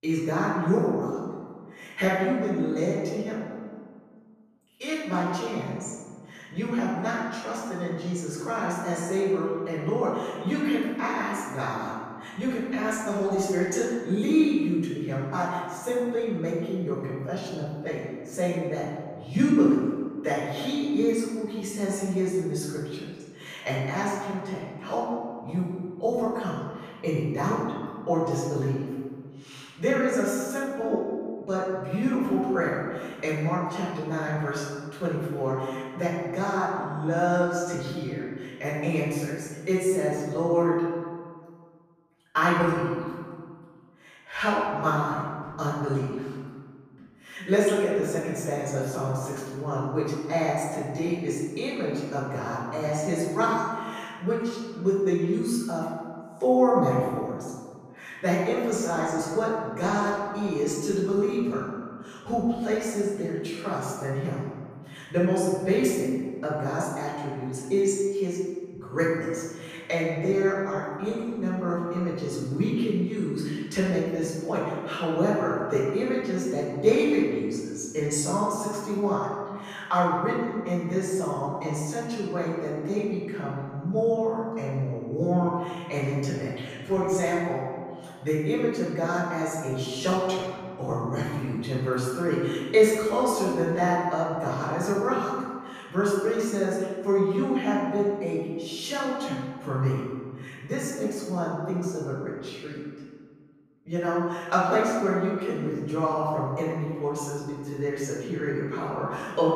Is God your rock? Have you been led to him? If by chance you have not trusted in Jesus Christ as Savior and Lord, you can ask God, you can ask the Holy Spirit to lead you to Him by simply making your confession of faith, saying that you believe that He is who He says He is in the scriptures, and ask Him to help you overcome any doubt or disbelief. There is a simple but beautiful prayer in Mark chapter 9, verse 24, that God loves to hear and answers. It says, Lord, I believe. Help my unbelief. Let's look at the second stanza of Psalm 61, which adds to David's image of God as his rock, which with the use of four metaphors. That emphasizes what God is to the believer who places their trust in Him. The most basic of God's attributes is His greatness. And there are any number of images we can use to make this point. However, the images that David uses in Psalm 61 are written in this psalm in such a way that they become more and more warm and intimate. For example, the image of god as a shelter or refuge in verse 3 is closer than that of god as a rock verse 3 says for you have been a shelter for me this makes one thinks of a retreat you know a place where you can withdraw from enemy forces due to their superior power or